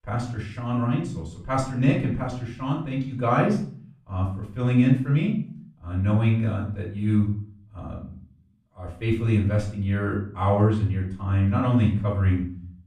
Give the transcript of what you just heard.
Pastor Sean Reinsel. So, Pastor Nick and Pastor Sean, thank you guys uh, for filling in for me. Uh, knowing uh, that you um, are faithfully investing your hours and your time, not only covering